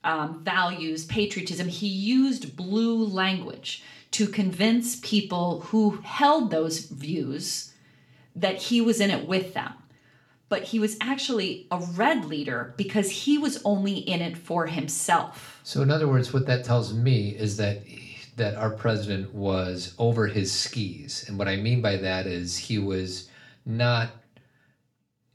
um, values, patriotism. He used blue language to convince people who held those views that he was in it with them. But he was actually a red leader because he was only in it for himself. So, in other words, what that tells me is that. That our president was over his skis. And what I mean by that is he was not,